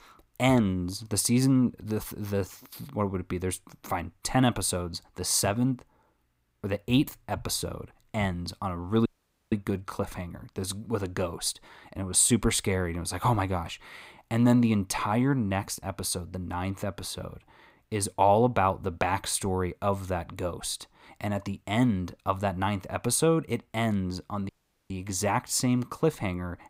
ends the season the, the what would it be there's fine 10 episodes the seventh or the eighth episode ends on a really good cliffhanger this with a ghost and it was super scary and it was like oh my gosh and then the entire next episode the ninth episode is all about the backstory of that ghost. And at the end of that ninth episode, it ends on the exact same cliffhanger